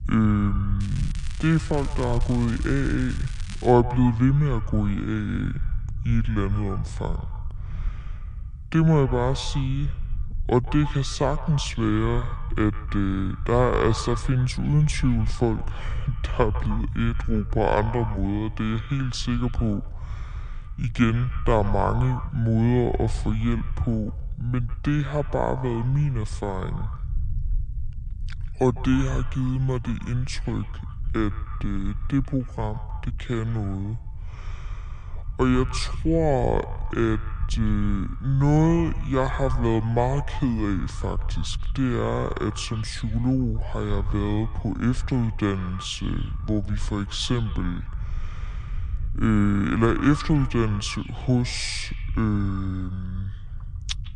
Øh, det er folk, der har gået i AA og er blevet ved med at gå i AA i et eller andet omfang. Det må jeg bare sige, og det kan sagtens være, at øh, der, altså der findes uden tvivl folk, der er blevet ædru på andre måder. Det er jeg helt sikker på. Igen, der er mange måder at få hjælp på, men det har bare været min erfaring. Og det har givet mig det indtryk, at øh, det program, det kan noget. Og jeg tror, at øh, noget, jeg har været meget ked af faktisk, det er, at som psykolog har jeg været på efteruddannelse, hvor vi for eksempel eller efteruddannelse hos